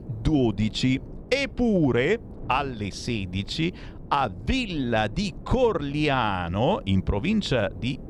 12, eppure alle 16. A Villa di Corliano, in provincia di